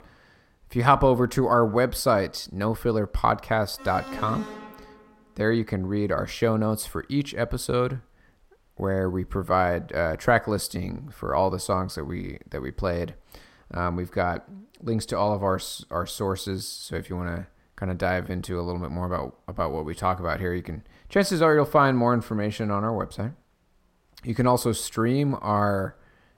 if you hop over to our website nofillerpodcast.com dot com, there you can read our show notes for each episode, where we provide a track listing for all the songs that we that we played. Um, we've got links to all of our our sources. So if you want to. Kind of dive into a little bit more about, about what we talk about here you can chances are you'll find more information on our website you can also stream our